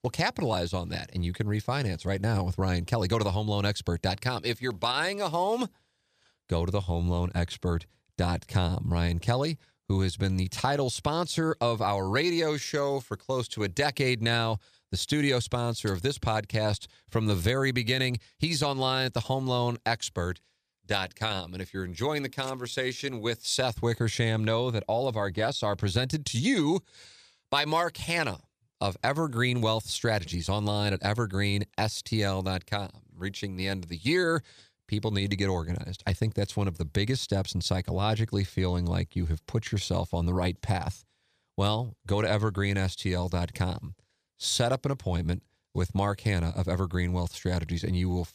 We'll capitalize on that and you can refinance right now with Ryan Kelly. Go to thehomeloanexpert.com. If you're buying a home, go to thehomeloanexpert.com. Ryan Kelly, who has been the title sponsor of our radio show for close to a decade now, the studio sponsor of this podcast from the very beginning, he's online at com. And if you're enjoying the conversation with Seth Wickersham, know that all of our guests are presented to you by Mark Hanna of Evergreen Wealth Strategies online at evergreenstl.com. Reaching the end of the year, people need to get organized. I think that's one of the biggest steps in psychologically feeling like you have put yourself on the right path. Well, go to evergreenstl.com. Set up an appointment with Mark Hanna of Evergreen Wealth Strategies and you will